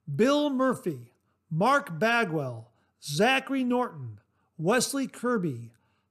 Bill Murphy, Mark Bagwell. Zachary Norton, Wesley Kirby,